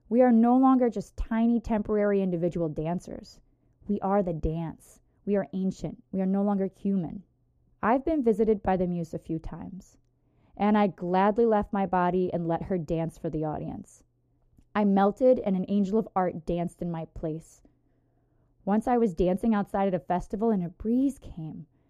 We are no longer just tiny, temporary individual dancers. We are the dance. We are ancient. We are no longer human. I've been visited by the muse a few times and I gladly left my body and let her dance for the audience. I melted and an angel of art danced in my place. Once I was dancing outside at a festival and a breeze came